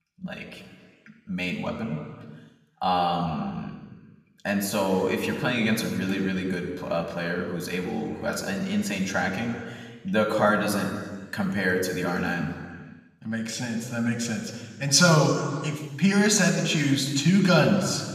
like main weapon. Um and so if you're playing against a really, really good pl- uh, player who's able, who has an insane tracking, the car doesn't compare to the R9. It makes sense. That makes sense. And so if Pyrrhus had to choose two guns